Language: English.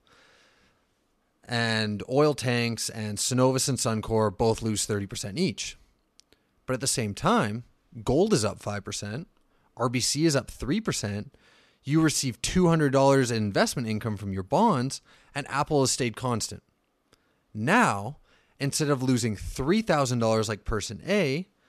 And oil tanks and Synovus and Suncor both lose 30% each. But at the same time, gold is up 5%, RBC is up 3%. You received $200 in investment income from your bonds, and Apple has stayed constant. Now, instead of losing $3,000 like person A,